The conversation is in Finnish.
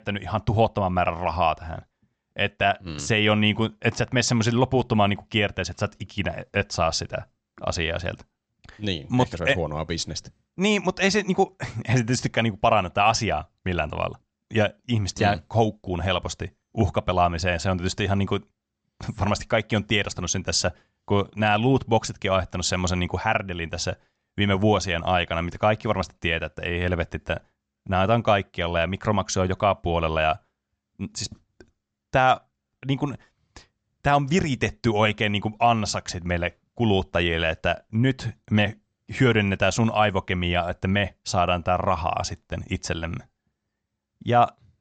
ihan tuhottoman määrän rahaa tähän. Että hmm. se ei ole niin kuin, että sä et mene semmoisen loputtomaan niin kierteeseen, että sä et ikinä et, et saa sitä asiaa sieltä. Niin, mutta se on huonoa ei, bisnestä. Niin, mutta ei se, niin kuin, ei se tietystikään niin paranna tätä asiaa millään tavalla. Ja ihmiset jää houkkuun hmm. koukkuun helposti uhkapelaamiseen. Se on tietysti ihan niin kuin, varmasti kaikki on tiedostanut sen tässä, kun nämä lootboxitkin on aiheuttanut semmoisen niin kuin härdelin tässä viime vuosien aikana, mitä kaikki varmasti tietää, että ei helvetti, että on kaikkialla ja mikromaksu on joka puolella ja siis, tämä niin on viritetty oikein niin ansaksi meille kuluttajille, että nyt me hyödynnetään sun aivokemia, että me saadaan tämä rahaa sitten itsellemme. Ja